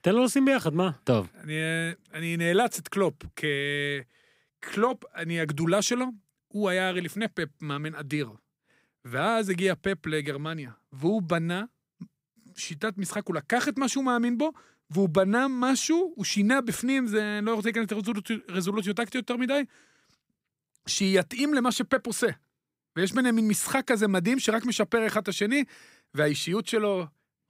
תן לו לשים ביחד מה? טוב, אני, אני נאלץ את קלופ, קלופ, אני הגדולה שלו, הוא היה הרי לפני פאפ מאמן אדיר. ואז הגיע פאפ לגרמניה, והוא בנה שיטת משחק, הוא לקח את מה שהוא מאמין בו, והוא בנה משהו, הוא שינה בפנים, זה אני לא רוצה להיכנס לרזולוציות טקטיות יותר מדי, שיתאים למה שפאפ עושה. ויש ביניהם מין משחק כזה מדהים שרק משפר אחד את השני, והאישיות שלו...